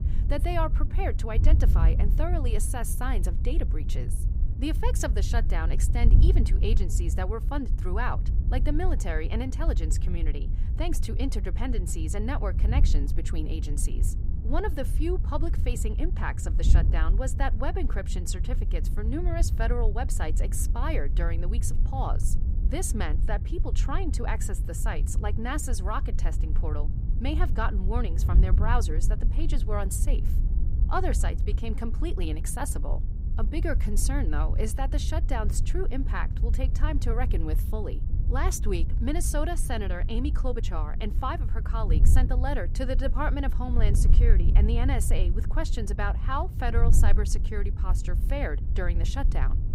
that they are prepared to identify and thoroughly assess signs of data breaches. The effects of the shutdown extend even to agencies that were funded throughout, like the military and intelligence community, thanks to interdependencies and network connections between agencies. One of the few public facing impacts of the shutdown was that web encryption certificates for numerous federal websites expired during the weeks of pause. This meant that people trying to access the sites, like NASA's rocket testing portal, may have gotten warnings from their browsers that the pages were unsafe. Other sites became completely inaccessible. A bigger concern, though, is that the shutdown's true impact will take time to reckon with fully. Last week, Minnesota Senator Amy Klobuchar and five of her colleagues sent a letter to the Department of Homeland Security and the NSA with questions about how federal cybersecurity posture fared during the shutdown.